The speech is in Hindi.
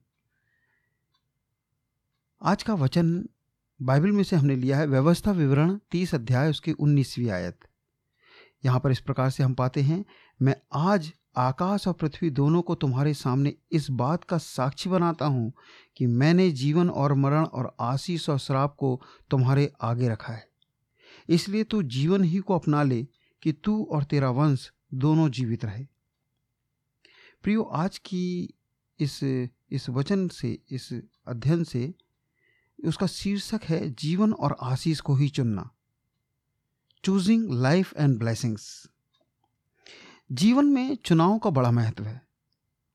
आज का वचन बाइबल में से हमने लिया है व्यवस्था विवरण तीस अध्याय उसके उन्नीसवी आयत यहां पर इस प्रकार से हम पाते हैं मैं आज आकाश और पृथ्वी दोनों को तुम्हारे सामने इस बात का साक्षी बनाता हूं कि मैंने जीवन और मरण और आशीष और श्राप को तुम्हारे आगे रखा है इसलिए तू जीवन ही को अपना ले कि तू और तेरा वंश दोनों जीवित रहे प्रियो आज की इस इस वचन से इस अध्ययन से उसका शीर्षक है जीवन और आशीष को ही चुनना चूजिंग लाइफ एंड ब्लेसिंग्स जीवन में चुनाव का बड़ा महत्व है